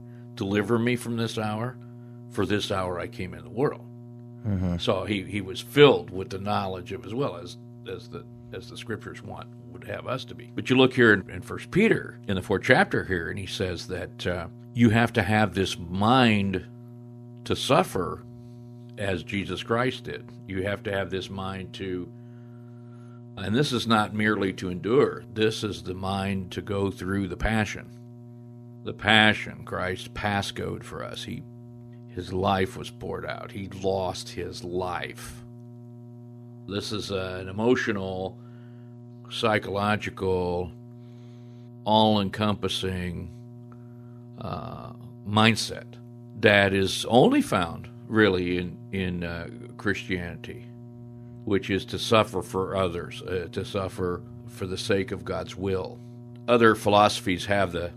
deliver me from this hour for this hour i came in the world mm-hmm. so he, he was filled with the knowledge of his will as well as the, as the scriptures want would have us to be but you look here in, in first peter in the fourth chapter here and he says that uh, you have to have this mind to suffer as jesus christ did you have to have this mind to and this is not merely to endure this is the mind to go through the passion the passion Christ passcode for us. He, his life was poured out. He lost his life. This is an emotional, psychological, all-encompassing uh, mindset that is only found really in in uh, Christianity, which is to suffer for others, uh, to suffer for the sake of God's will. Other philosophies have the